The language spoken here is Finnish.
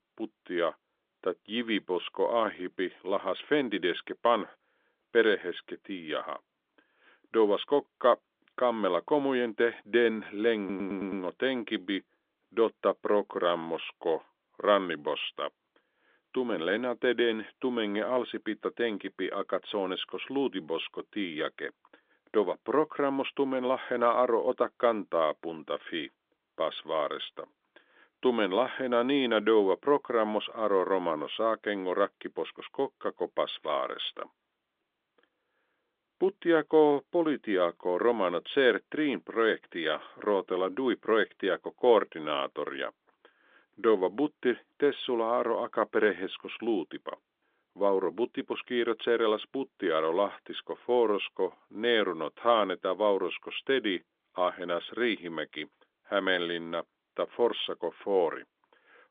Puttia, Tat Jivibosko Ahipi, Lahas Fendideske Pan, Pereheske Tiaha. Dovas Kokka, Kammela Komujente, Den Lengo Tenkibi, Dotta Programmosko, Rannibosta. Tumen lena teden tumenge alsipitta tenkipi akatsonesko sluutibosko tiijake. Dova programmos tumen lahena aro ota kantaa punta fi, pasvaaresta. Tumen lahena niina dova programmos aro romano saakengo rakkiposkos kokkako pasvaaresta. Puttiako politiako romano tseer projektia rootella dui projektiako koordinaatoria. Dova butti tessula aro akaperehescos luutipa. Vauro buttipuskiiro kiirot serelas buttiaro lahtisko forosko, neerunot haaneta vaurosko stedi, ahenas riihimäki, hämenlinna ta forsako foori.